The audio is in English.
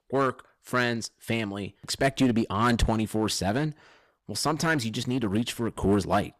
Work, friends, family, expect you to be on 24 7. Well, sometimes you just need to reach for a Coors Light